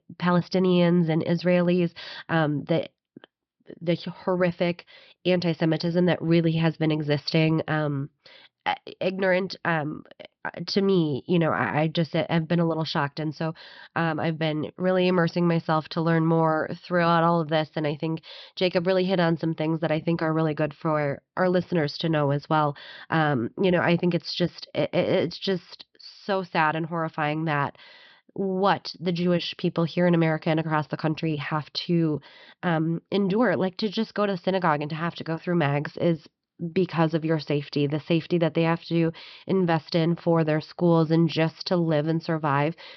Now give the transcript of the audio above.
Palestinians and Israelis. Um, the the horrific anti Semitism that really has been existing. Um, ignorant um to me you know I, I just have been a little shocked and so um I've been really immersing myself to learn more throughout all of this and I think Jacob really hit on some things that I think are really good for our listeners to know as well um you know I think it's just it, it's just so sad and horrifying that what the Jewish people here in America and across the country have to um endure like to just go to synagogue and to have to go through mags is because of your safety, the safety that they have to invest in for their schools and just to live and survive